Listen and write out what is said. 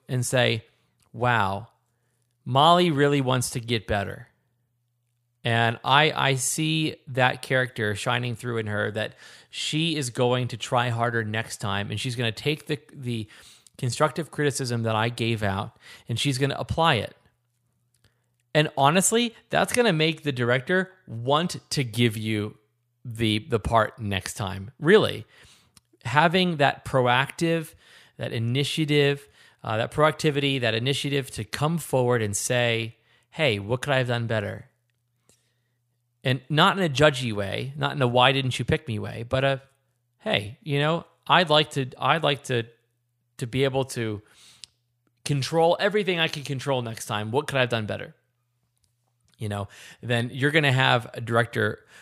and say wow molly really wants to get better and I, I see that character shining through in her that she is going to try harder next time and she's going to take the, the constructive criticism that i gave out and she's going to apply it and honestly that's going to make the director want to give you the, the part next time really having that proactive that initiative uh, that productivity that initiative to come forward and say hey what could i have done better and not in a judgy way, not in a why didn't you pick me way, but a hey, you know, I'd like to I'd like to to be able to control everything I can control next time. What could I have done better? You know, then you're going to have a director